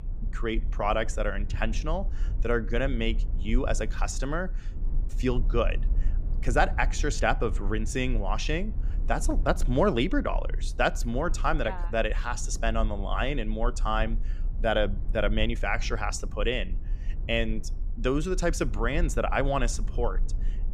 create products that are intentional that are gonna make you as a customer feel good cuz that extra step of rinsing washing that's a, that's more labor dollars that's more time that yeah. a, that it has to spend on the line and more time that a that a manufacturer has to put in and those are the types of brands that I want to support